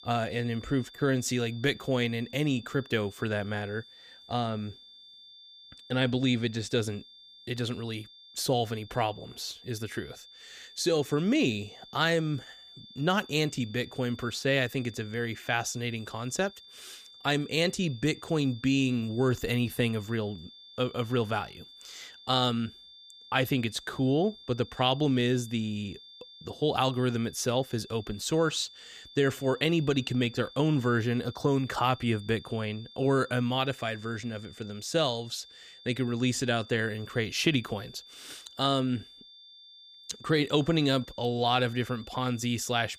uh, and improved currency like bitcoin and any crypto for that matter um, and i believe it just doesn't it doesn't really solve any problems is the truth so for me i'm not anti bitcoin per se i think it's a very fascinating concept i'm anti bitcoin being worth anything of real of, of real value um, i think it's cool but the problem is the the whole algorithm itself is open source therefore anybody can make their own version a clone copy of bitcoin or a modified version of it for themselves they could release it out there and create shitty coins um Create opening up a lot of different Ponzi slash